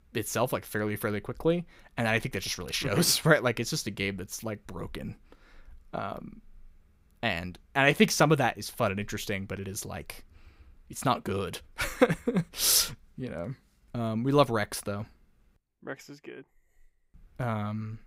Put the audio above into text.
itself like fairly fairly quickly and i think that just really shows really? right like it's just a game that's like broken um and and i think some of that is fun and interesting but it is like it's not good you know um we love rex though rex is good um